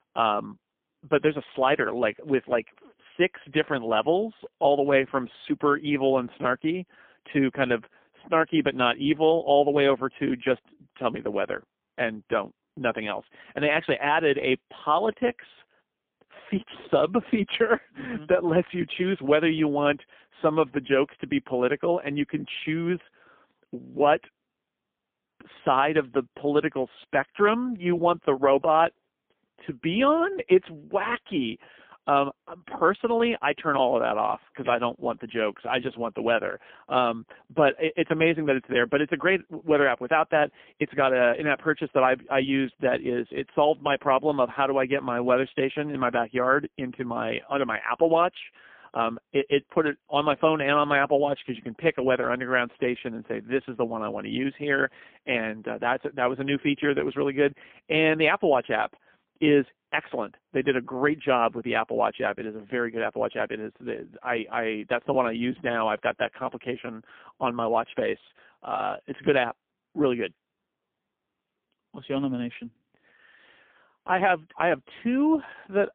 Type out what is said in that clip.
um, but there's a slider like with like six different levels all the way from super evil and snarky to kind of snarky but not evil all the way over to just tell me the weather and don't nothing else and they actually added a politics sub-feature Sub feature mm-hmm. that lets you choose whether you want some of the jokes to be political and you can choose what side of the political spectrum you want the robot to be on, it's wacky. Um, personally, I turn all of that off because yeah. I don't want the jokes. I just want the weather. Um, but it's amazing that it's there. But it's a great weather app. Without that, it's got an in-app purchase that I I use. That is, it solved my problem of how do I get my weather station in my backyard into my under my Apple Watch. Um, it, it put it on my phone and on my Apple Watch because you can pick a weather underground station and say this is the one I want to use here. And uh, that's that was a new feature that was really good. And the Apple Watch app is excellent they did a great job with the apple watch app it is a very good apple watch app it is the i i that's the one i use now i've got that complication on my watch face uh, it's a good app really good what's your nomination i have i have two that